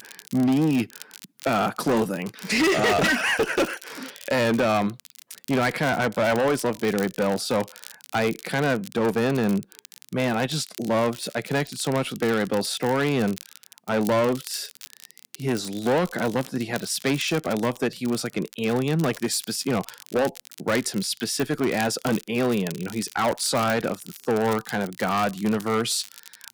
knee uh, clothing. Uh, and, um, you know, I kind of, but I've always loved Beta Ray Bill. So I kind of dove in and, Man, I just loved. I connected so much with Barry Abel's story, and I loved his look. I loved that he had a spaceship. I loved that he was like an alien, like this. You know, Walt writes him specifically as an alien. You know, he's outside of the Thor kind of God universe.